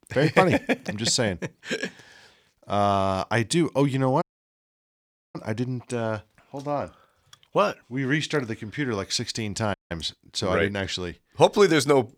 Very funny. I'm just saying. Uh I do. Oh, you know what? I didn't. uh Hold on. What? We restarted the computer like 16 times. So right. I didn't actually. Hopefully, there's no